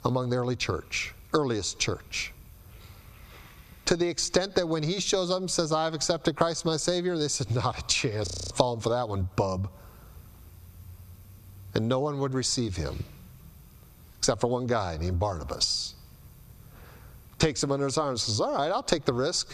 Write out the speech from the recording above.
among the early church, earliest church. To the extent that when he shows up and says, I've accepted Christ as my Savior, they said, Not a chance. not falling for that one, bub. And no one would receive him, except for one guy named Barnabas. Takes him under his arm and says, All right, I'll take the risk.